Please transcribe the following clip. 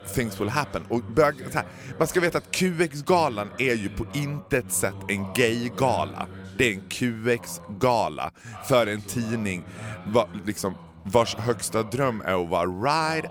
things will happen. Och, så här, man ska veta att QX-galan är ju på intet sätt en gay-gala. Det är en QX-gala för en tidning var, liksom, vars högsta dröm är att vara ride